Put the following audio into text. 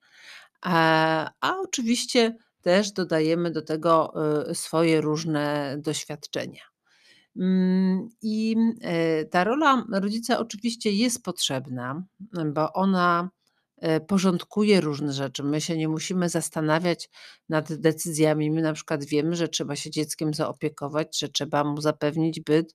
a, a oczywiście też dodajemy do tego swoje różne doświadczenia. I ta rola rodzica, oczywiście, jest potrzebna, bo ona. Porządkuje różne rzeczy. My się nie musimy zastanawiać nad decyzjami. My na przykład wiemy, że trzeba się dzieckiem zaopiekować, że trzeba mu zapewnić byt,